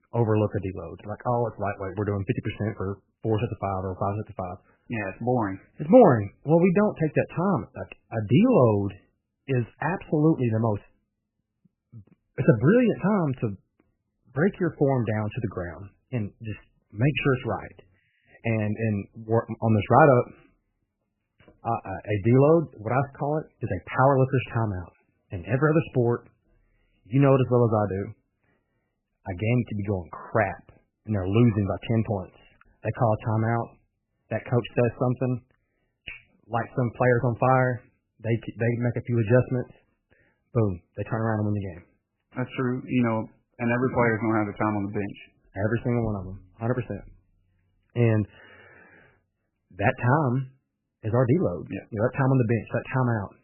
overlook a deload. Like, oh, it's lightweight. We're doing 50 percent for four sets of five or five sets of five. Yeah, it's boring. It's boring. Well, we don't take that time. Like a deload is absolutely the most it's a brilliant time to break your form down to the ground and just make sure it's right. And, and on this write up, a, a deload, what I call it, is a power lifter's timeout. In every other sport, you know it as well as I do, a game could be going crap and they're losing by 10 points. They call a timeout. That coach says something, lights some players on fire. They They make a few adjustments. Boom, they turn around and win the game. That's true. You know, and every player is going to have their time on the bench. Every single one of them, 100%. And that time is our deload. Yeah. You know, that time on the bench, that time out,